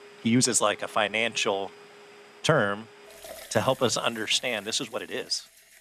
He uses like a financial term to help us understand this is what it is.